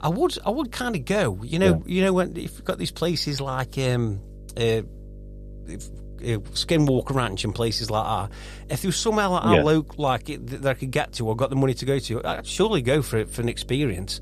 i would I would kind of go you know yeah. you know when, if you've got these places like um uh, if, uh, skinwalker Ranch and places like that, if it was somewhere like, yeah. that local, like that I could get to or got the money to go to I'd surely go for it for an experience